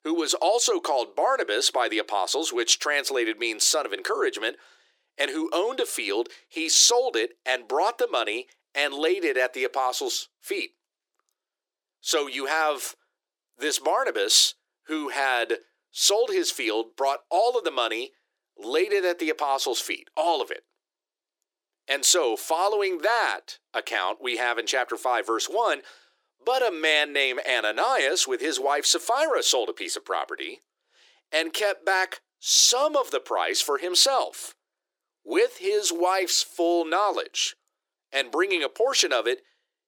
who was also called Barnabas by the apostles, which translated means son of encouragement, and who owned a field, he sold it and brought the money and laid it at the apostles' feet. So you have this Barnabas who had. Sold his field, brought all of the money, laid it at the apostles' feet, all of it. And so, following that account, we have in chapter 5, verse 1 but a man named Ananias, with his wife Sapphira, sold a piece of property and kept back some of the price for himself with his wife's full knowledge, and bringing a portion of it,